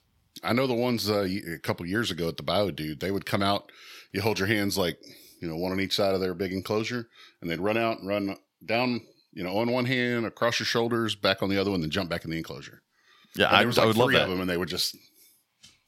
i know the ones uh, a couple of years ago at the bio dude they would come out you hold your hands like you know one on each side of their big enclosure and they'd run out and run down you know on one hand across your shoulders back on the other one and then jump back in the enclosure yeah I, was I, like I would love that. Of them and they would just